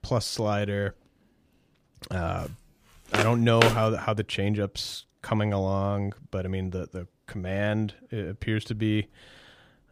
plus slider uh, I don't know how the, how the changeups coming along but I mean the the Command it appears to be uh,